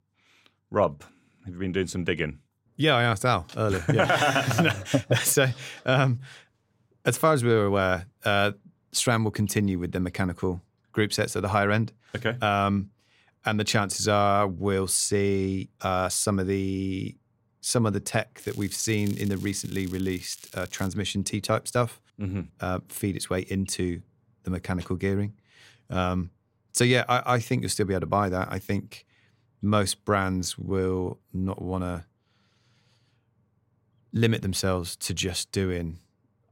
Rob, have you been doing some digging? Yeah, I asked Al earlier. Yeah. so, um, as far as we were aware, uh, Strand will continue with the mechanical group sets at the higher end. Okay. Um, and the chances are we'll see uh, some, of the, some of the tech that we've seen in the recently released uh, transmission T type stuff mm-hmm. uh, feed its way into the mechanical gearing. Um, so, yeah, I, I think you'll still be able to buy that. I think most brands will not want to limit themselves to just doing.